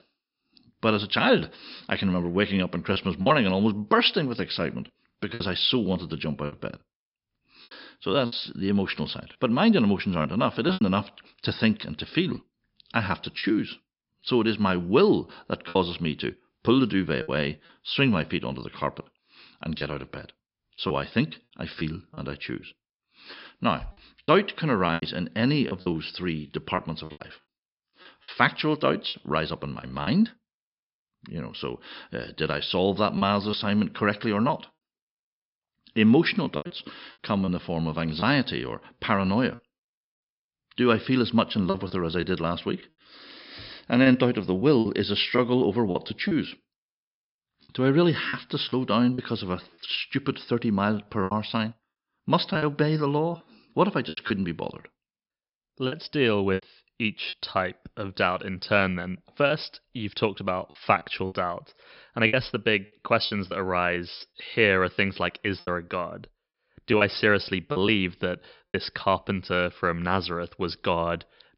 But as a child, I can remember waking up on Christmas morning and almost bursting with excitement because I so wanted to jump out of bed. So that's the emotional side. But mind and emotions aren't enough. It isn't enough to think and to feel. I have to choose. So it is my will that causes me to pull the duvet away, swing my feet onto the carpet and get out of bed. So I think, I feel and I choose. Now, doubt can arise in any of those three departments of life. Factual doubts rise up in my mind. You know, so uh, did I solve that miles assignment correctly or not? Emotional doubts come in the form of anxiety or paranoia. Do I feel as much in love with her as I did last week? An end doubt of the will is a struggle over what to choose. Do I really have to slow down because of a th- stupid thirty mile per hour sign? Must I obey the law? What if I just couldn't be bothered? Let's deal with. Each type of doubt in turn, then. First, you've talked about factual doubt. And I guess the big questions that arise here are things like Is there a God? Do I seriously believe that this carpenter from Nazareth was God